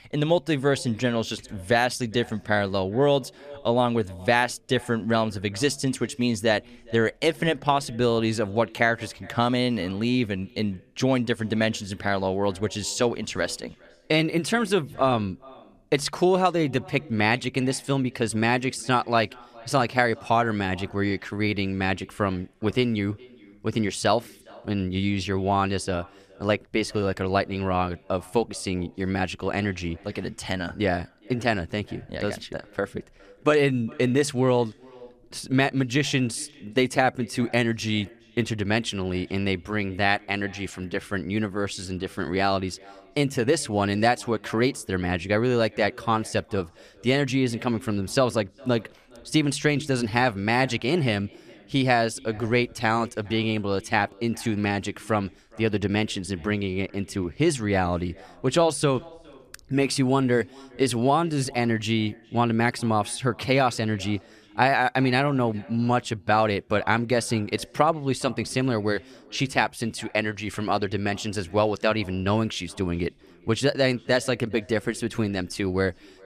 and the multiverse in general is just vastly different parallel worlds, along with vast different realms of existence, which means that there are infinite possibilities of what characters can come in and leave and, and join different dimensions in parallel worlds, which is so interesting. And in terms of, um, it's cool how they depict magic in this film, because magic's not like, it's not like Harry Potter magic, where you're creating magic from within you, within yourself, and you use your wand as a like basically like a lightning rod of focusing your magical energy like an antenna yeah antenna thank you yeah got you. perfect but in in this world ma- magicians they tap into energy interdimensionally and they bring that energy from different universes and different realities into this one and that's what creates their magic i really like that concept of the energy isn't coming from themselves like like stephen strange doesn't have magic in him he has a great talent of being able to tap into magic from the other dimensions and bringing it into his reality, which also makes you wonder is Wanda's energy, Wanda Maximoff's, her chaos energy, I, I mean I don't know much about it, but I'm guessing it's probably something similar where she taps into energy from other dimensions as well without even knowing she's doing it which that's like a big difference between them two where